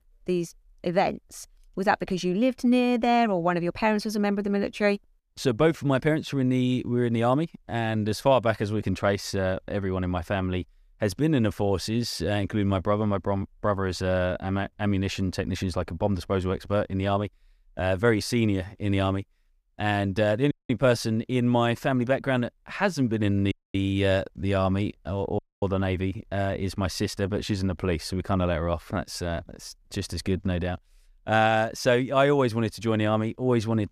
these events. Was that because you lived near there or one of your parents was a member of the military? So, both of my parents were in the we were in the army. And as far back as we can trace, uh, everyone in my family has been in the forces, uh, including my brother. My bro- brother is an am- ammunition technician, he's like a bomb disposal expert in the army, uh, very senior in the army. And uh, the only person in my family background that hasn't been in the uh, the army or, or the navy uh, is my sister, but she's in the police. So, we kind of let her off. That's, uh, that's just as good, no doubt. Uh, so I always wanted to join the army. Always wanted